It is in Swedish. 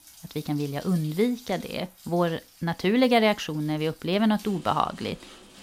att vi kan vilja undvika det. Vår naturliga reaktion när vi upplever något obehagligt